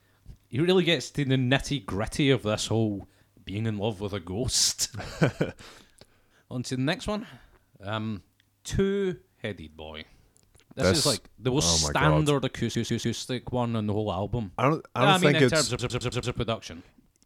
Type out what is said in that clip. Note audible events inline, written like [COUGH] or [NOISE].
he really gets to the nitty gritty of this whole being in love with a ghost. [LAUGHS] On to the next one, um, two headed boy. This, this is like the most oh standard God. acoustic one on the whole album. I don't. I, don't I mean, think in it's, terms of production.